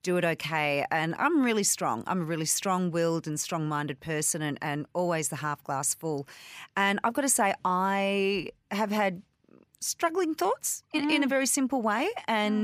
do it okay. And I'm really strong. I'm a really strong willed and strong minded person and, and always the half glass full. And I've got to say, I have had. Struggling thoughts in, yeah. in a very simple way, and